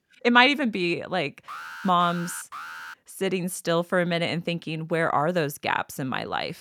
it might even be like, mom's sitting still for a minute and thinking where are those gaps in my life